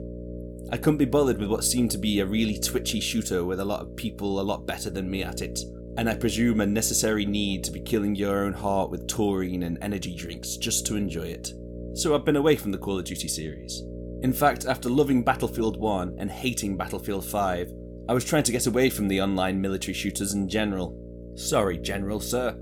I couldn't be bothered with what seemed to be a really twitchy shooter with a lot of people a lot better than me at it. And I presume a necessary need to be killing your own heart with taurine and energy drinks just to enjoy it. So I've been away from the Call of Duty series. In fact, after loving Battlefield 1 and hating Battlefield 5, I was trying to get away from the online military shooters in general. Sorry, General Sir.